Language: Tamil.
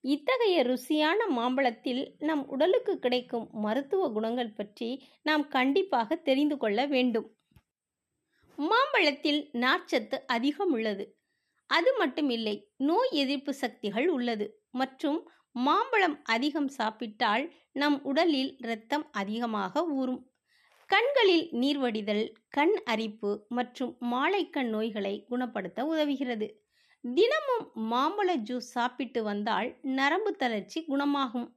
இத்தகைய ருசியான மாம்பழத்தில் நம் உடலுக்கு கிடைக்கும் மருத்துவ குணங்கள் பற்றி நாம் கண்டிப்பாக தெரிந்து கொள்ள வேண்டும் மாம்பழத்தில் நார்ச்சத்து அதிகம் உள்ளது அது மட்டுமில்லை நோய் எதிர்ப்பு சக்திகள் உள்ளது மற்றும் மாம்பழம் அதிகம் சாப்பிட்டால் நம் உடலில் இரத்தம் அதிகமாக ஊறும் கண்களில் நீர்வடிதல் கண் அரிப்பு மற்றும் மாலைக்கண் நோய்களை குணப்படுத்த உதவுகிறது தினமும் மாம்பழ ஜூஸ் சாப்பிட்டு வந்தால் நரம்பு தளர்ச்சி குணமாகும்